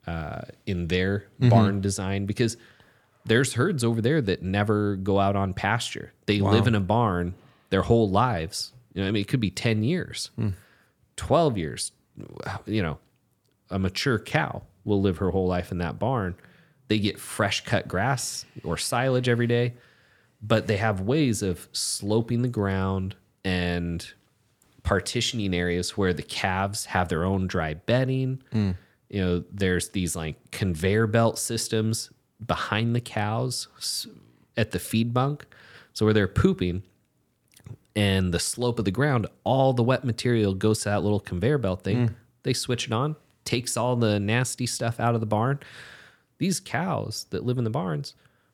uh, in their mm-hmm. barn design because there's herds over there that never go out on pasture. They wow. live in a barn their whole lives. You know, I mean, it could be 10 years, mm. 12 years. You know, a mature cow will live her whole life in that barn. They get fresh cut grass or silage every day, but they have ways of sloping the ground and partitioning areas where the calves have their own dry bedding mm. you know there's these like conveyor belt systems behind the cows at the feed bunk so where they're pooping and the slope of the ground all the wet material goes to that little conveyor belt thing mm. they switch it on takes all the nasty stuff out of the barn these cows that live in the barns